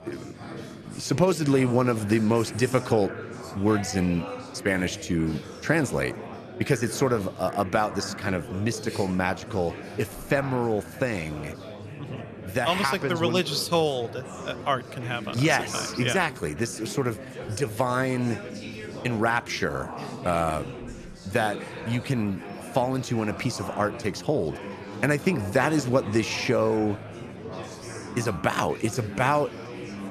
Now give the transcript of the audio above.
supposedly one of the most difficult words in Spanish to translate because it's sort of uh, about this kind of mystical, magical, ephemeral thing. Mm-hmm. That almost like the religious when, hold uh, art can have on. Us yes, sometimes. exactly. Yeah. This sort of divine enrapture uh, that you can fall into when a piece of art takes hold, and I think that is what this show is about. It's about